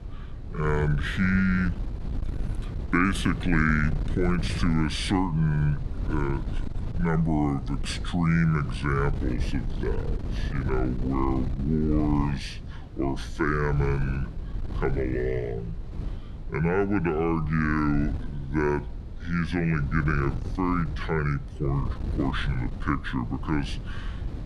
And he basically points to a certain uh, number of extreme examples of that, you know, where wars or famine come along. And I would argue that he's only getting a very tiny por- portion of the picture because